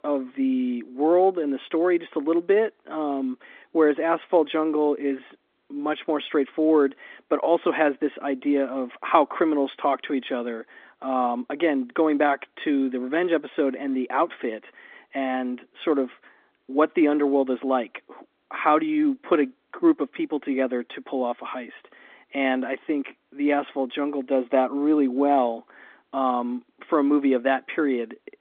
of the world and the story just a little bit um, whereas asphalt jungle is much more straightforward, but also has this idea of how criminals talk to each other. Um, again, going back to the revenge episode and the outfit and sort of what the underworld is like. How do you put a group of people together to pull off a heist? And I think The Asphalt Jungle does that really well um, for a movie of that period,